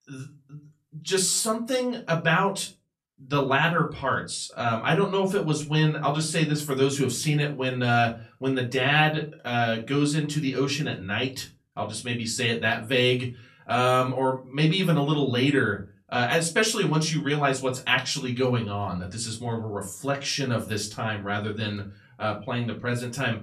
th- just something about the latter parts. Um, I don't know if it was when I'll just say this for those who have seen it when uh, when the dad uh, goes into the ocean at night. I'll just maybe say it that vague, um, or maybe even a little later. Uh, especially once you realize what's actually going on—that this is more of a reflection of this time rather than uh, playing the present time.